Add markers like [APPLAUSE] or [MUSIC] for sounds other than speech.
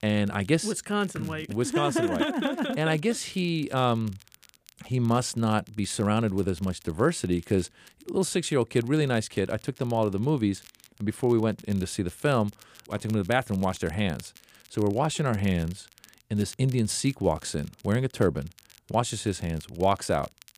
And I guess Wisconsin white. Wisconsin white. [LAUGHS] And I guess he. he must not be surrounded with as much diversity because a little six year old kid, really nice kid. I took them all to the movies, and before we went in to see the film, I took them to the bathroom, washed their hands. So we're washing our hands, and this Indian Sikh walks in wearing a turban, washes his hands, walks out.